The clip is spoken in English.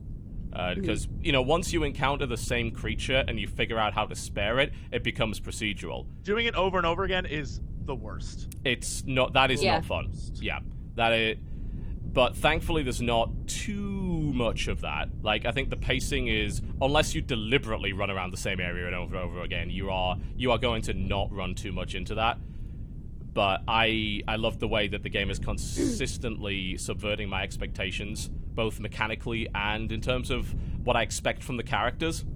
Because uh, mm. you know, once you encounter the same creature and you figure out how to spare it, it becomes procedural. Doing it over and over again is the worst. It's not. That is yeah. not fun. Worst. Yeah. That it but thankfully there's not too much of that like i think the pacing is unless you deliberately run around the same area and over and over again you are you are going to not run too much into that but i i love the way that the game is consistently subverting my expectations both mechanically and in terms of what i expect from the characters